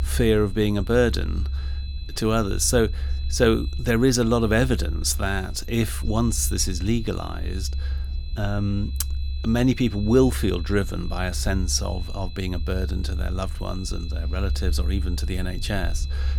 fear of being a burden to others. So, so there is a lot of evidence that if once this is legalised. Um, Many people will feel driven by a sense of of being a burden to their loved ones and their relatives or even to the NHS